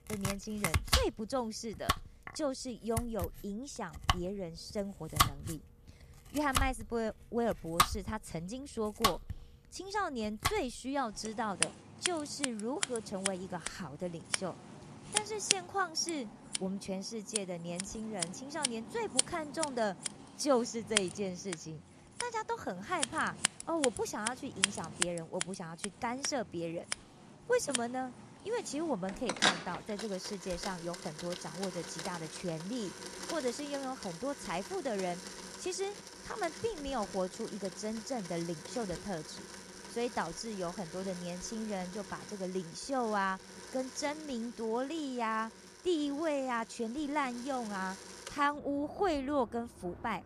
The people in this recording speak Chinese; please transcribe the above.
的年轻人最不重视的就是拥有影响别人生活的能力。约翰麦斯威尔博士他曾经说过。青少年最需要知道的就是如何成为一个好的领袖，但是现况是我们全世界的年轻人青少年最不看重的，就是这一件事情。大家都很害怕哦，我不想要去影响别人，我不想要去干涉别人，为什么呢？因为其实我们可以看到，在这个世界上有很多掌握着极大的权力，或者是拥有很多财富的人。其实他们并没有活出一个真正的领袖的特质，所以导致有很多的年轻人就把这个领袖啊，跟争名夺利呀、啊、地位啊、权力滥用啊、贪污贿赂跟腐败